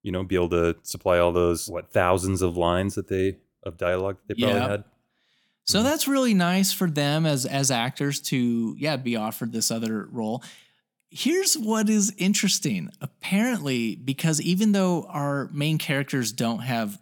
you know, be able to supply all those what thousands of lines that they of dialogue that they probably yep. had. So that's really nice for them as as actors, to, yeah, be offered this other role. Here's what is interesting, apparently, because even though our main characters don't have